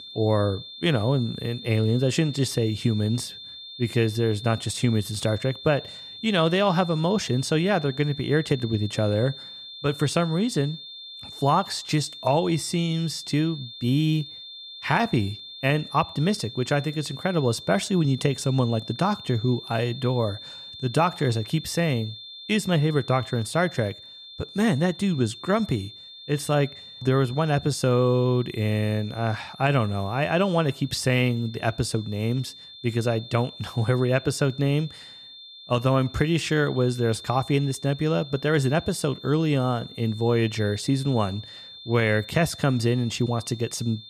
or you know, and, and aliens. I shouldn't just say humans because there's not just humans in Star Trek, but you know, they all have emotions. So yeah, they're going to be irritated with each other. But for some reason, Phlox just always seems to be happy. And optimistic, which I think is incredible, especially when you take someone like the Doctor, who I adore. The Doctor, as I keep saying, is my favorite Doctor in Star Trek. But man, that dude was grumpy. It's like there was one episode in, uh, I don't know, I, I don't want to keep saying the episode names because I don't know every episode name. Although I'm pretty sure it was There's Coffee in this Nebula, but there was an episode early on in Voyager season one. Where Kess comes in and she wants to get some